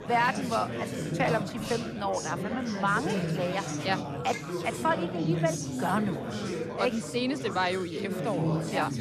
verden, hvor, altså du taler om 10-15 år, der er fandme mange klager, ja. at, at folk ikke alligevel gør noget. Mm. Ikke? Og den seneste var jo i efteråret her,